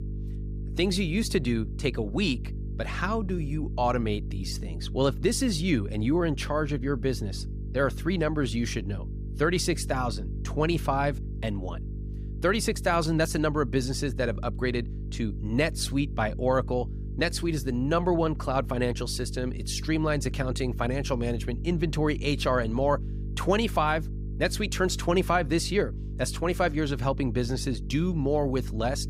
The things you used to do take a week, but how do you automate these things? Well, if this is you and you are in charge of your business, there are three numbers you should know 36,000, 25, and 1. 36,000, that's the number of businesses that have upgraded to NetSuite by Oracle. NetSuite is the number one cloud financial system. It streamlines accounting, financial management, inventory, HR and more. 25. NetSuite turns 25 this year. That's 25 years of helping businesses do more with less,